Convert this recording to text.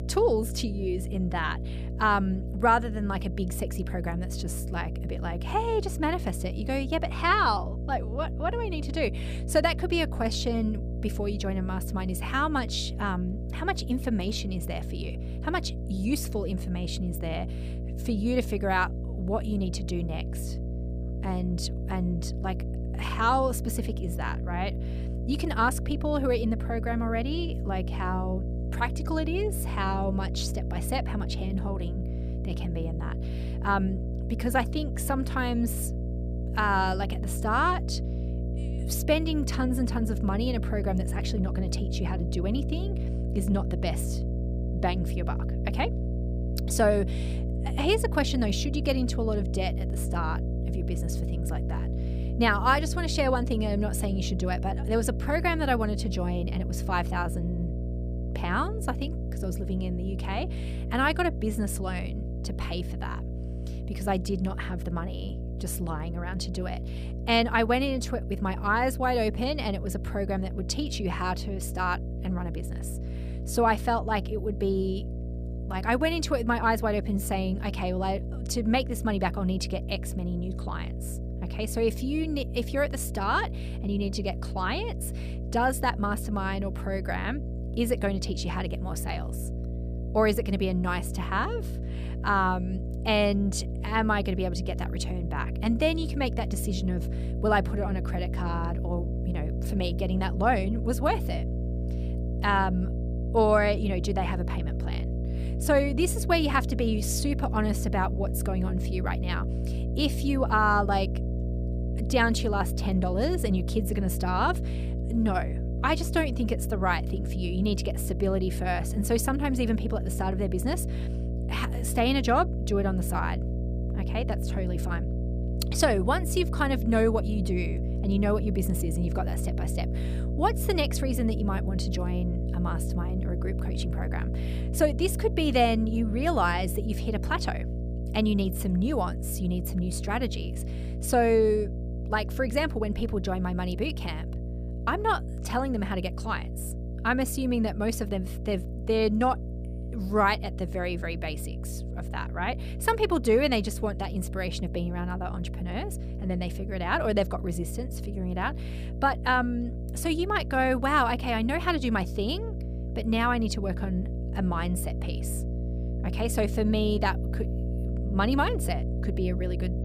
tools to use in that um, rather than like a big sexy program that's just like a bit like hey just manifest it you go yeah but how like what what do i need to do so that could be a question before you join a mastermind is how much um, how much information is there for you how much useful information is there for you to figure out what you need to do next and and like how specific is that right you can ask people who are in the program already like how Practical it is, how much step by step, how much hand holding there can be in that. Um, because I think sometimes, uh, like at the start, spending tons and tons of money in a program that's actually not going to teach you how to do anything is not the best bang for your buck. Okay. So here's a question though should you get into a lot of debt at the start of your business for things like that? Now, I just want to share one thing, and I'm not saying you should do it, but there was a program that I wanted to join and it was 5000 Pounds, I think, because I was living in the UK, and I got a business loan to pay for that because I did not have the money just lying around to do it. And I went into it with my eyes wide open, and it was a program that would teach you how to start and run a business. So I felt like it would be, like I went into it with my eyes wide open, saying, "Okay, well, I, to make this money back, I'll need to get X many new clients." Okay, so if you if you're at the start and you need to get clients, does that mastermind or program? Is it going to teach you how to get more sales? Or is it going to be a nice to have? Um, and am I going to be able to get that return back? And then you can make that decision of will I put it on a credit card? Or, you know, for me, getting that loan was worth it. Um, or, you know, do they have a payment plan? So, this is where you have to be super honest about what's going on for you right now. If you are like down to your last $10 and your kids are going to starve, no. I just don't think it's the right thing for you. You need to get stability first, and so sometimes even people at the start of their business stay in a job, do it on the side. Okay, that's totally fine. So once you've kind of know what you do and you know what your business is and you've got that step by step, what's the next reason that you might want to join a mastermind or a group coaching program? So this could be then you realize that you've hit a plateau and you need some nuance, you need some new strategies. So like for example, when people join my Money Bootcamp. I'm not telling them how to get clients. I'm assuming that most of them they've, they're not right at the very, very basics of that, right? Some people do, and they just want that inspiration of being around other entrepreneurs and then they figure it out, or they've got resistance, figuring it out. But um, so you might go, "Wow, okay, I know how to do my thing, but now I need to work on a mindset piece. Okay? So for me, that could, money mindset could be a really good